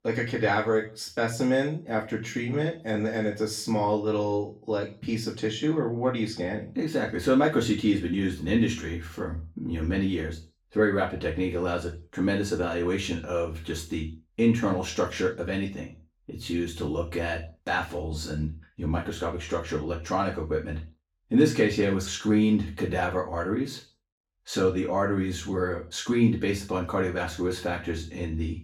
like a cadaveric specimen after treatment and and it's a small little like piece of tissue or what are you scanning exactly so micro ct has been used in industry for you know many years it's a very rapid technique it allows a tremendous evaluation of just the internal structure of anything it's used to look at baffles and you know microscopic structure of electronic equipment in this case yeah it was screened cadaver arteries so the arteries were screened based upon cardiovascular risk factors in the